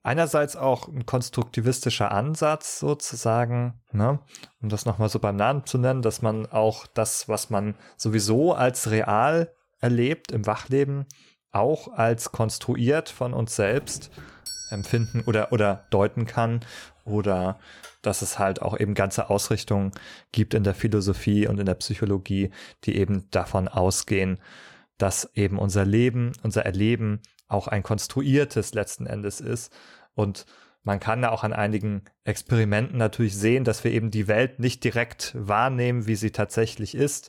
einerseits auch ein konstruktivistischer Ansatz sozusagen, ne? um das nochmal so beim Namen zu nennen, dass man auch das, was man sowieso als real erlebt im Wachleben, auch als konstruiert von uns selbst empfinden oder, oder deuten kann. Oder dass es halt auch eben ganze Ausrichtungen gibt in der Philosophie und in der Psychologie, die eben davon ausgehen, dass eben unser Leben, unser Erleben auch ein konstruiertes letzten Endes ist. Und man kann ja auch an einigen Experimenten natürlich sehen, dass wir eben die Welt nicht direkt wahrnehmen, wie sie tatsächlich ist.